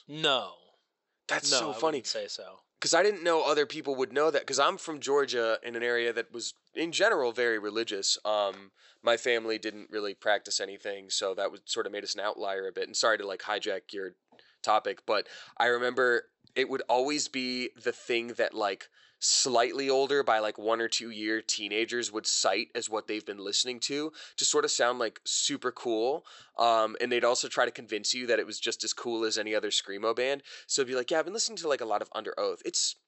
No, that's no, so funny. I wouldn't say so, because I didn't know other people would know that. Because I'm from Georgia in an area that was in general very religious. Um, my family didn't really practice anything, so that was sort of made us an outlier a bit. And sorry to like hijack your topic, but I remember it would always be the thing that like slightly older by like one or two year teenagers would cite as what they've been listening to to sort of sound like super cool. Um and they'd also try to convince you that it was just as cool as any other Screamo band. So would be like, yeah, I've been listening to like a lot of Under Oath. It's